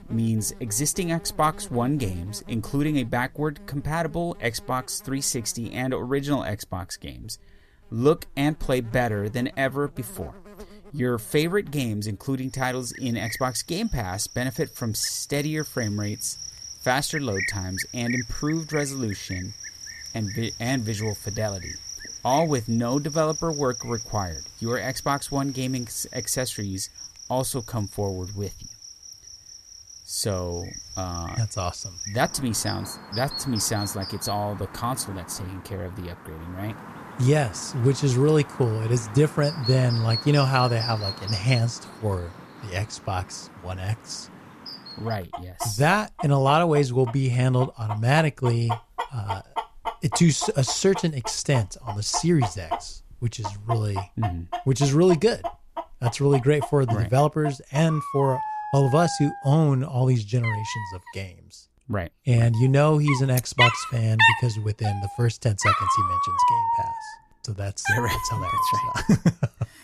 means existing Xbox 1 games, including a backward compatible Xbox 360 and original Xbox games, look and play better than ever before. Your favorite games, including titles in Xbox Game Pass, benefit from steadier frame rates, faster load times, and improved resolution and, vi- and visual fidelity. All with no developer work required. Your Xbox One gaming accessories also come forward with you. So uh, that's awesome. That to me sounds that to me sounds like it's all the console that's taking care of the upgrading, right? Yes, which is really cool. It is different than like you know how they have like enhanced for the Xbox One X, right? Yes, that in a lot of ways will be handled automatically. Uh, it to a certain extent on the series X, which is really mm-hmm. which is really good that's really great for the right. developers and for all of us who own all these generations of games right and right. you know he's an Xbox fan because within the first 10 seconds he mentions game pass so that's how yeah, right